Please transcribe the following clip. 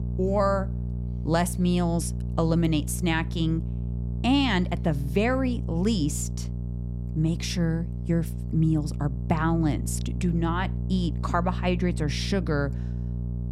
Or less meals, eliminate snacking and at the very least make sure your meals are balanced do not eat carbohydrates or sugar